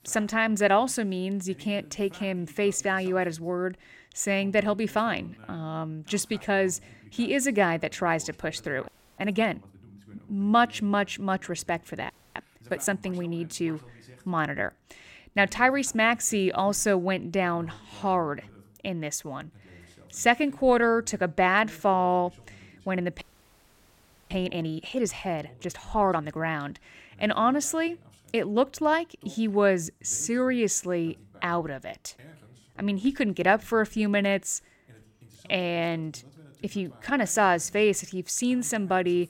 sometimes that also means you can't take him face value at his word, saying that he'll be fine, um, just because he is a guy that tries to push through. And again, much, much, much respect for that, but something we need to monitor. Now Tyrese Maxey also went down hard in this one. Second quarter, took a bad fall, went in the paint and he hit his head just hard on the ground. And honestly, it looked like he was seriously out of it. I mean, he couldn't get up for a few minutes and if you kind of saw his face, if you've seen somebody